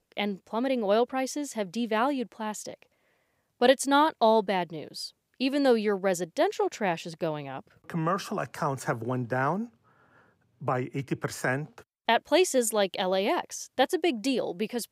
and plummeting oil prices have devalued plastic. But it's not all bad news. Even though your residential trash is going up. Commercial accounts have gone down by 80%. At places like LAX, that's a big deal because